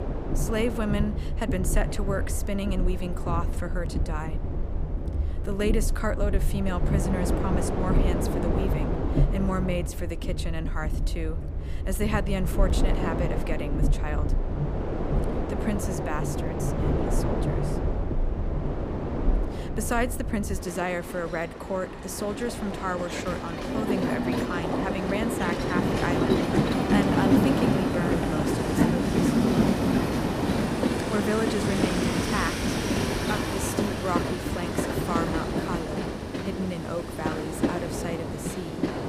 slave women had been set to work spinning and weaving cloth for her to dye the latest cartload of female prisoners promised more hands for the weaving and more maids for the kitchen and hearth too as they had the unfortunate habit of getting with child. the prince's bastards and his soldiers besides the prince's desire for a red court the soldiers from tar were short on clothing of every kind having ransacked half the island and unthinkingly burned most of its looms. Where villages remained intact, up the steep rocky flanks of far Mount Kalo, hidden in oak valleys out of sight of the sea,